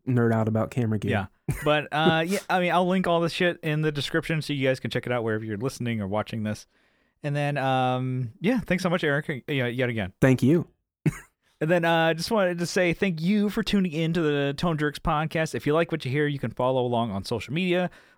nerd out about camera gear yeah but uh yeah i mean i'll link all this shit in the description so you guys can check it out wherever you're listening or watching this and then um yeah thanks so much eric uh, yet again thank you and then I uh, just wanted to say thank you for tuning in to the Tone Jerks podcast. If you like what you hear, you can follow along on social media.